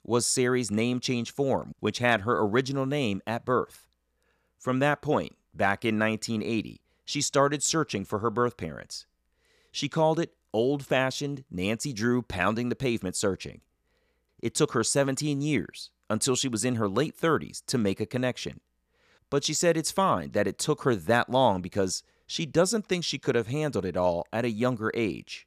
was Sari's name change form, which had her original name at birth. From that point, back in 1980, she started searching for her birth parents. She called it old fashioned Nancy Drew pounding the pavement searching. It took her 17 years, until she was in her late 30s, to make a connection. But she said it's fine that it took her that long because she doesn't think she could have handled it all at a younger age.